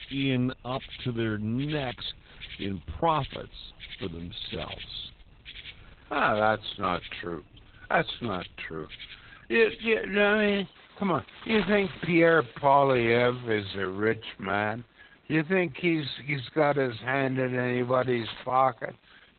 in, up to their necks in profits for themselves. Ah, oh, that's not true. That's not true. You, you, I mean, come on. You think Pierre Polyev is a rich man? You think he's, he's got his hand in anybody's pocket?